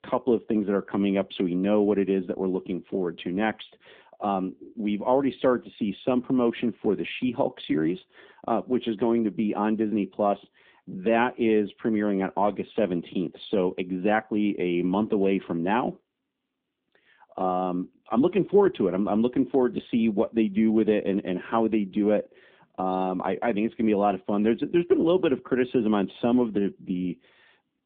couple of things that are coming up, so we know what it is that we're looking forward to next. Um, we've already started to see some promotion for the She-Hulk series, uh, which is going to be on Disney Plus. That is premiering on August seventeenth, so exactly a month away from now. Um, I'm looking forward to it. I'm, I'm looking forward to see what they do with it and and how they do it. Um, I, I think it's gonna be a lot of fun. There's there's been a little bit of criticism on some of the the